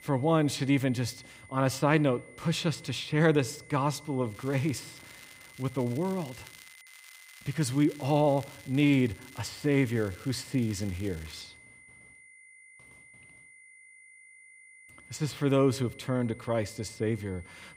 for one, should even just on a side note push us to share this gospel of grace with the world because we all need a Savior who sees and hears. This is for those who have turned to Christ as Savior,